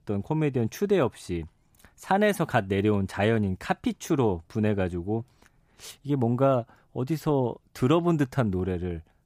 코미디언 추대 없이 산에서 갓 내려온 자연인 카피추로 분해가지고. 이게 뭔가 어디서 들어본 듯한 노래를